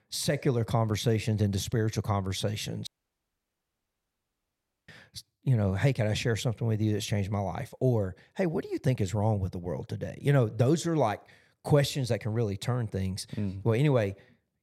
secular conversations into spiritual conversations you know hey can i share something with you that's changed my life or hey what do you think is wrong with the world today you know those are like questions that can really turn things mm-hmm. well anyway